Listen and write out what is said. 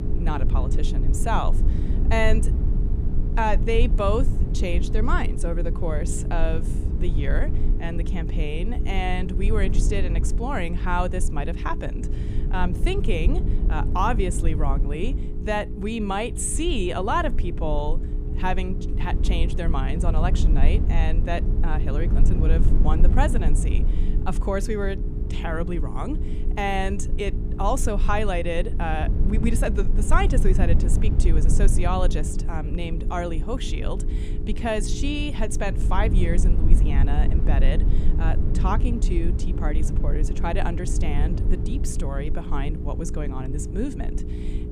not a politician himself. And uh, they both changed their minds over the course of the year and the campaign, and we were interested in exploring how this might have happened. Um, thinking, uh, obviously wrongly, that we might see a lot of people having ha- changed their minds on election night and that uh, Hillary Clinton would have won the presidency. Of course, we were terribly wrong, and it also highlighted, uh, we, we decided the, the scientist we decided to speak to is a sociologist um, named Arlie Hochschild because she had spent five years in Louisiana embedded uh, talking to Tea Party supporters to try to understand the deep story behind what was going on in this movement.